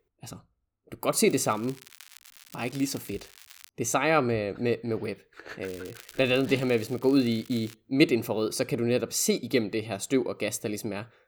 altså, du kan godt se det samme, bare ikke lige så fedt det sejrer med, med, med, web. Øh, blandt det her med, at hvis man går ud i, i midt for så kan du netop se igennem det her støv og gas, der ligesom er,